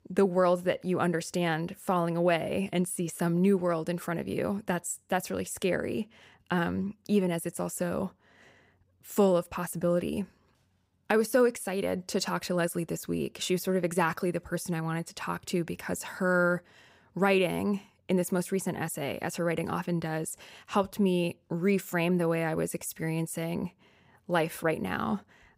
the world that you understand falling away and see some new world in front of you, that's that's really scary, um, even as it's also. Full of possibility. I was so excited to talk to Leslie this week. She was sort of exactly the person I wanted to talk to because her writing in this most recent essay, as her writing often does, helped me reframe the way I was experiencing life right now